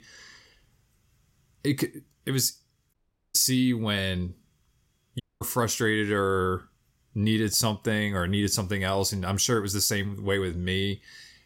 it, it was see when were frustrated or needed something or needed something else and i'm sure it was the same way with me